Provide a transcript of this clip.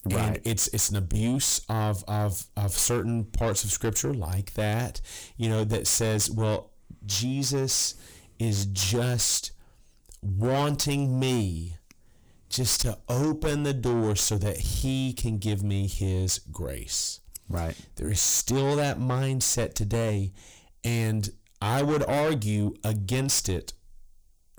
and it's, it's an abuse of, of, of certain parts of scripture like that you know that says well jesus is just wanting me just to open the door so that he can give me his grace Right. There is still that mindset today and I would argue against it